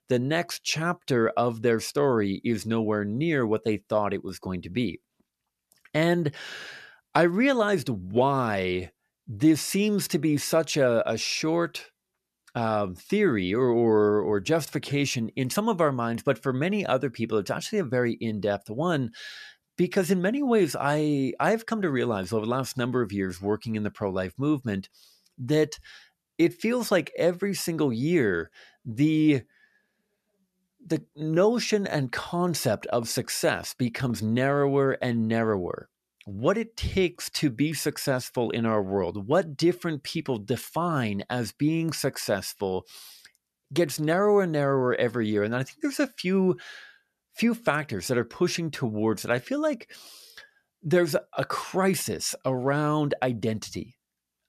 the next chapter of their story is nowhere near what they thought it was going to be. And I realized why this seems to be such a, a short. Um, theory or, or, or justification in some of our minds but for many other people it's actually a very in-depth one because in many ways i i've come to realize over the last number of years working in the pro-life movement that it feels like every single year the the notion and concept of success becomes narrower and narrower what it takes to be successful in our world what different people define as being successful gets narrower and narrower every year and i think there's a few, few factors that are pushing towards it i feel like there's a crisis around identity